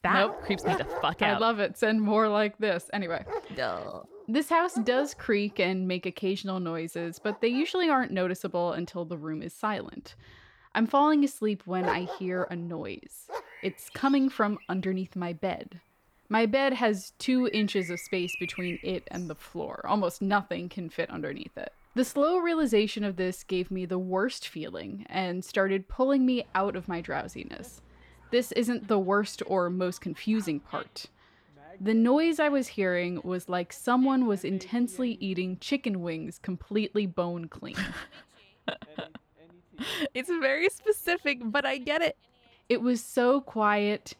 That nope. creeps me the fuck out. I love it. Send more like this. Anyway. Duh. This house does creak and make occasional noises, but they usually aren't noticeable until the room is silent. I'm falling asleep when I hear a noise. It's coming from underneath my bed. My bed has two inches of space between it and the floor. Almost nothing can fit underneath it. The slow realization of this gave me the worst feeling and started pulling me out of my drowsiness. This isn't the worst or most confusing part. The noise I was hearing was like someone was intensely eating chicken wings completely bone clean. It's very specific, but I get it. It was so quiet,